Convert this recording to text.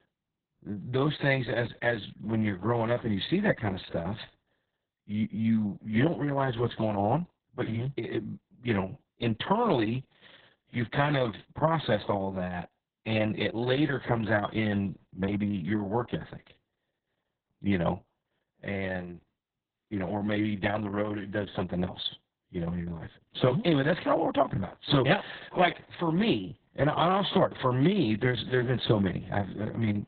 Those things as as when you're growing up and you see that kind of stuff, you you, you don't realize what's going on, but mm-hmm. you it, you know internally you've kind of processed all of that, and it later comes out in maybe your work ethic. You know and you know or maybe down the road it does something else you know in your life so mm-hmm. anyway that's kind of what we're talking about so yep. like for me and i'll start for me there's there's been so many i've i mean